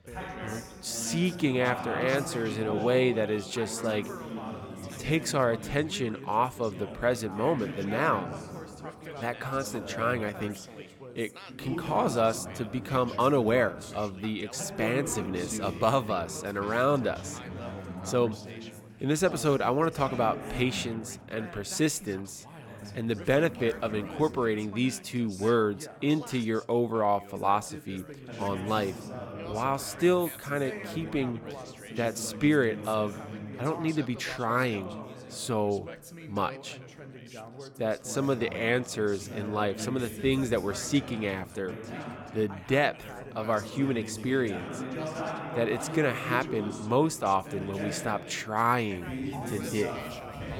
you know, seeking after answers in a way that is just like takes our attention off of the present moment, the now. That constant trying, I think. Can cause us to become unaware of the expansiveness above us and around us. So, in this episode, I want to talk about patience and persistence and the benefit of incorporating these two words into your overall philosophy on life while still kind of keeping that spirit of, I don't need to be trying so much. That some of the answers in life, some of the things that we're seeking after, the depth of our human experience, that it's gonna happen most often when we stop trying to dig,